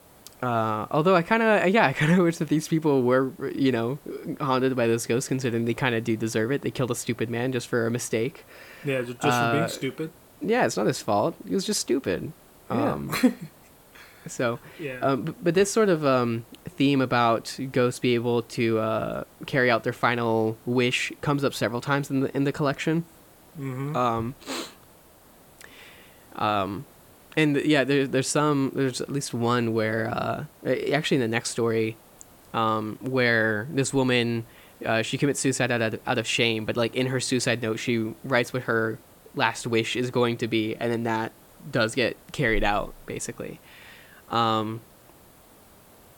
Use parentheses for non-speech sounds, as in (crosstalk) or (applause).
uh although i kind of yeah i kind of wish that these people were you know haunted by this ghost considering they kind of do deserve it they killed a stupid man just for a mistake yeah just for uh, being stupid yeah it's not his fault he was just stupid oh, yeah. um (laughs) So yeah. um, but this sort of um, theme about ghosts being able to uh, carry out their final wish comes up several times in the in the collection. Mm-hmm. Um, um, and yeah, there there's some there's at least one where uh, actually in the next story, um, where this woman, uh, she commits suicide out of, out of shame, but like in her suicide note, she writes what her last wish is going to be, and then that does get carried out basically. Um,